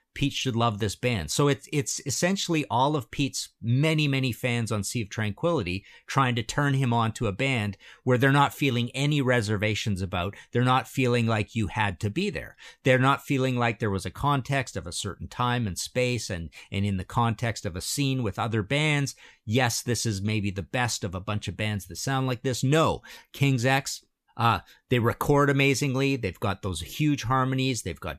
Pete should love this band. So it's it's essentially all of Pete's many, many fans on Sea of Tranquility trying to turn him on to a band where they're not feeling any reservations about. They're not feeling like you had to be there. They're not feeling like there was a context of a certain time and space and, and in the context of a scene with other bands. Yes, this is maybe the best of a bunch of bands that sound like this. No, King's X. Uh, they record amazingly they've got those huge harmonies they've got